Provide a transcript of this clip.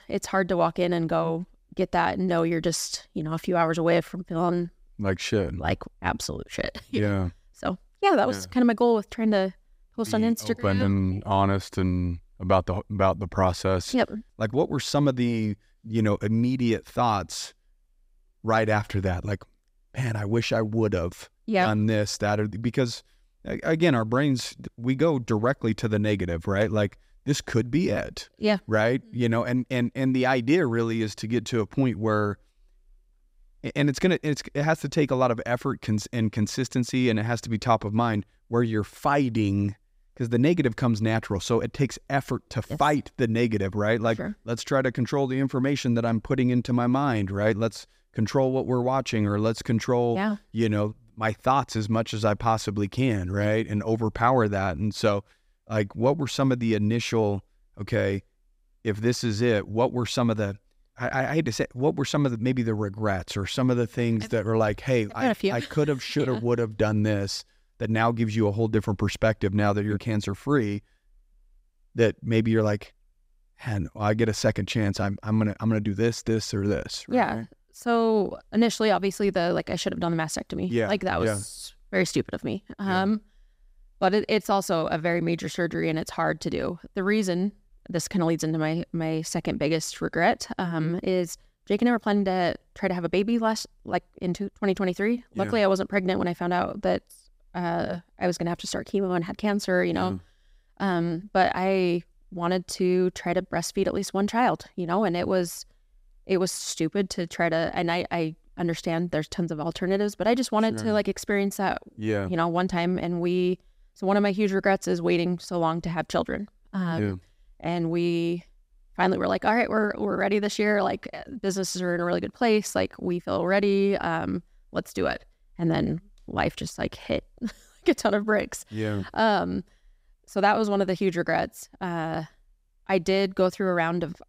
it's hard to walk in and go get that and know you're just you know a few hours away from feeling like shit like absolute shit yeah so yeah, that was yeah. kind of my goal with trying to post on an Instagram. Open and honest and about the about the process. Yep. Like, what were some of the you know immediate thoughts right after that? Like, man, I wish I would have yep. done this, that, or because again, our brains we go directly to the negative, right? Like, this could be it. Yeah. Right. Mm-hmm. You know, and and and the idea really is to get to a point where. And it's going to, it has to take a lot of effort cons- and consistency, and it has to be top of mind where you're fighting because the negative comes natural. So it takes effort to yes. fight the negative, right? Like, sure. let's try to control the information that I'm putting into my mind, right? Let's control what we're watching or let's control, yeah. you know, my thoughts as much as I possibly can, right? And overpower that. And so, like, what were some of the initial, okay, if this is it, what were some of the, I, I had to say, what were some of the maybe the regrets or some of the things I've, that were like, hey, I, I could have, should have, yeah. would have done this, that now gives you a whole different perspective now that you're mm-hmm. cancer free, that maybe you're like, and well, I get a second chance, I'm, I'm gonna I'm gonna do this this or this. Right? Yeah. So initially, obviously, the like I should have done the mastectomy. Yeah. Like that was yeah. very stupid of me. Yeah. Um But it, it's also a very major surgery, and it's hard to do. The reason. This kind of leads into my my second biggest regret. Um, mm-hmm. is Jake and I were planning to try to have a baby last like into twenty twenty three. Yeah. Luckily, I wasn't pregnant when I found out that uh I was going to have to start chemo and had cancer. You know, mm. um, but I wanted to try to breastfeed at least one child. You know, and it was, it was stupid to try to. And I I understand there's tons of alternatives, but I just wanted sure. to like experience that. Yeah. You know, one time, and we. So one of my huge regrets is waiting so long to have children. um, yeah and we finally were like all right we're, we're ready this year like businesses are in a really good place like we feel ready um let's do it and then life just like hit like a ton of bricks yeah um so that was one of the huge regrets uh i did go through a round of